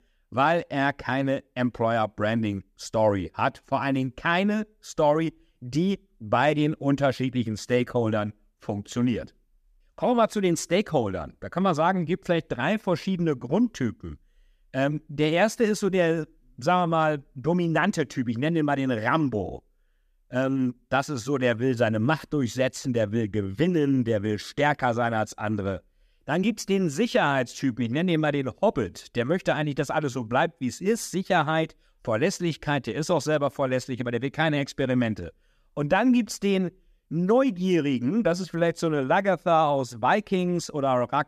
Weil er keine Employer Branding Story hat, vor allen Dingen keine Story. Die bei den unterschiedlichen Stakeholdern funktioniert. Kommen wir zu den Stakeholdern. Da kann man sagen, es gibt vielleicht drei verschiedene Grundtypen. Ähm, der erste ist so der, sagen wir mal, dominante Typ, ich nenne den mal den Rambo. Ähm, das ist so, der will seine Macht durchsetzen, der will gewinnen, der will stärker sein als andere. Dann gibt es den Sicherheitstyp, ich nenne ihn mal den Hobbit, der möchte eigentlich, dass alles so bleibt, wie es ist. Sicherheit, Verlässlichkeit, der ist auch selber verlässlich, aber der will keine Experimente. Und dann gibt es den Neugierigen, das ist vielleicht so eine Lagatha aus Vikings oder